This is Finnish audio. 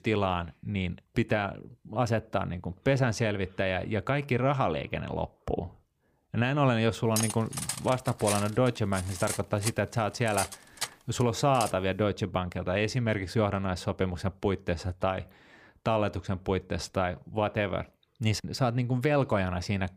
niin pitää asettaa niin pesän selvittäjä ja kaikki rahaliikenne loppuu. Ja näin ollen, jos sulla on niin kuin vastapuolena Deutsche Bank, niin se tarkoittaa sitä, että sä oot siellä jos sulla on saatavia Deutsche Bankilta esimerkiksi johdannaissopimuksen puitteissa tai talletuksen puitteissa tai whatever, niin sä saat oot niin velkojana siinä